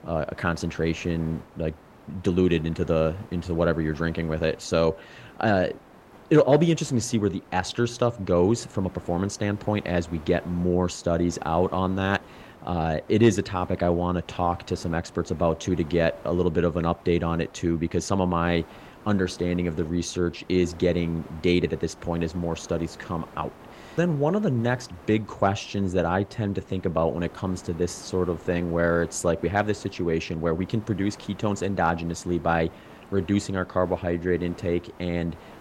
uh, a concentration like diluted into the into whatever you're drinking with it. So, uh it'll all be interesting to see where the ester stuff goes from a performance standpoint as we get more studies out on that. Uh It is a topic I want to talk to some experts about too to get a little bit of an update on it too because some of my understanding of the research is getting dated at this point as more studies come out then one of the next big questions that i tend to think about when it comes to this sort of thing where it's like we have this situation where we can produce ketones endogenously by reducing our carbohydrate intake and